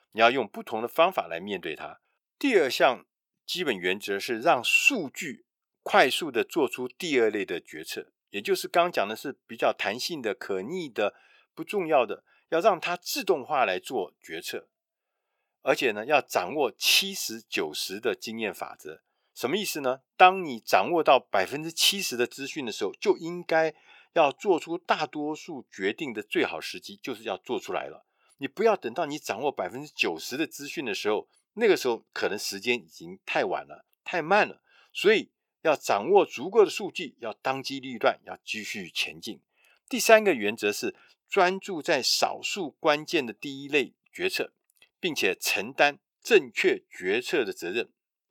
你要用不同的方法来面对它。第二项基本原则是让数据快速地做出第二类的决策，也就是刚讲的是比较弹性的、可逆的、不重要的，要让它自动化来做决策。而且呢，要掌握七十九十的经验法则。什么意思呢？当你掌握到百分之七十的资讯的时候，就应该。要做出大多数决定的最好时机，就是要做出来了。你不要等到你掌握百分之九十的资讯的时候，那个时候可能时间已经太晚了、太慢了。所以要掌握足够的数据，要当机立断，要继续前进。第三个原则是专注在少数关键的第一类决策，并且承担正确决策的责任